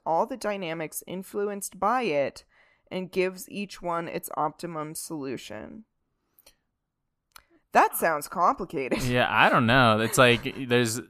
all the dynamics influenced by it and gives each one its optimum solution. That sounds complicated. Yeah, I don't know. It's like there's